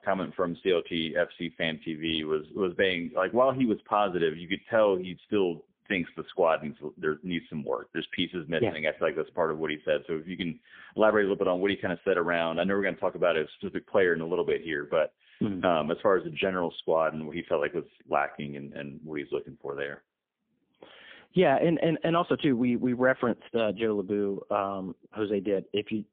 comment from CLT FC Fan TV was was being like while he was positive, you could tell he still. Thinks the squad needs there needs some work. There's pieces missing. Yeah. I feel like that's part of what he said. So if you can elaborate a little bit on what he kind of said around, I know we're going to talk about a specific player in a little bit here, but mm. um as far as the general squad and what he felt like was lacking and, and what he's looking for there. Yeah, and and and also too, we we referenced uh, Joe Laboue, um Jose did. If you